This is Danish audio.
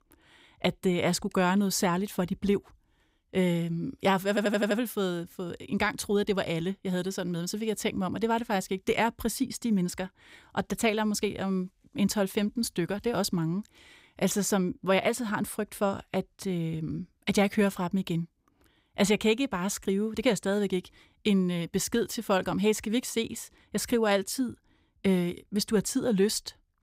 At øh, jeg skulle gøre noget særligt for, at de blev. Øh, jeg har i hvert fald få, engang troet, at det var alle, jeg havde det sådan med, men så fik jeg tænkt mig om, og det var det faktisk ikke. Det er præcis de mennesker. Og der taler måske om en 12-15 stykker, det er også mange. Altså, som, hvor jeg altid har en frygt for, at, øh, at jeg ikke hører fra dem igen. Altså, Jeg kan ikke bare skrive, det kan jeg stadigvæk ikke, en øh, besked til folk om, hey, skal vi ikke ses? Jeg skriver altid, øh, hvis du har tid og lyst,